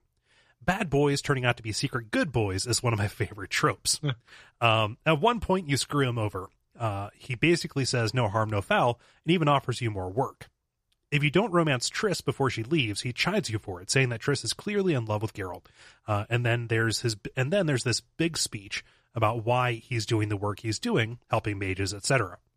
Bad boys turning out to be secret good boys is one of my favorite tropes. um, at one point, you screw him over." Uh, he basically says no harm, no foul, and even offers you more work. If you don't romance Triss before she leaves, he chides you for it, saying that Triss is clearly in love with Geralt. Uh, and then there's his, and then there's this big speech about why he's doing the work he's doing, helping mages, etc.